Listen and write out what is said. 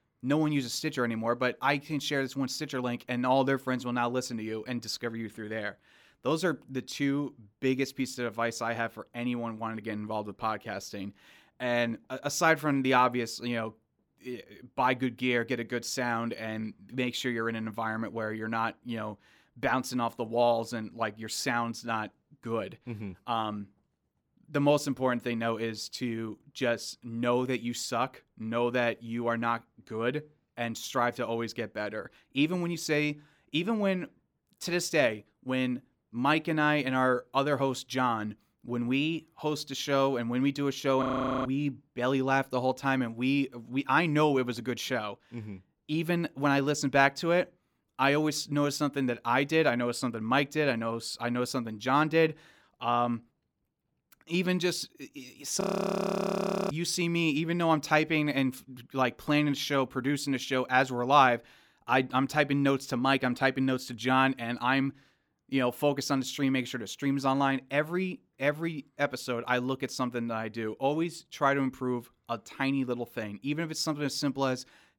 No one uses Stitcher anymore, but I can share this one Stitcher link, and all their friends will now listen to you and discover you through there. Those are the two biggest pieces of advice I have for anyone wanting to get involved with podcasting. And aside from the obvious, you know, buy good gear, get a good sound, and make sure you're in an environment where you're not, you know, bouncing off the walls and like your sounds not good. Mm-hmm. Um, the most important thing, though, is to just know that you suck, know that you are not good, and strive to always get better. Even when you say, even when to this day, when Mike and I and our other host John, when we host a show and when we do a show, we belly laugh the whole time, and we, we, I know it was a good show. Mm-hmm. Even when I listen back to it, I always notice something that I did. I notice something Mike did. I know, I know something John did. Um, even just something you see me. Even though I'm typing and f- like planning a show, producing the show as we're live, I, I'm typing notes to Mike. I'm typing notes to John, and I'm, you know, focused on the stream, making sure the stream's online. Every every episode, I look at something that I do. Always try to improve a tiny little thing, even if it's something as simple as